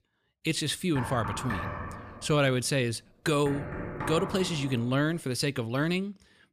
it's just few and far between so what i would say is go go to places you can learn for the sake of learning